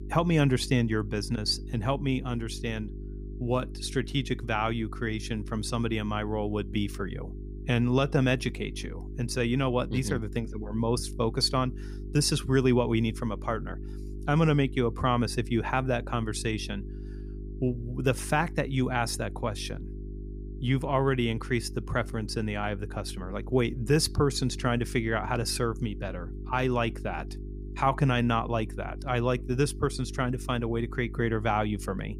help me understand your business and help me understand what strategic value creation from somebody in my role would be for you. And let them educate you and say, You know what? These mm-hmm. are the things that we're most focused on. This is really what we need from a partner. I'm going to make you a promise if you have that conversation, w- the fact that you ask that question, You've already increased the preference in the eye of the customer. Like, wait, this person's trying to figure out how to serve me better. I like that. How can I not like that? I like that this person's trying to find a way to create greater value for me.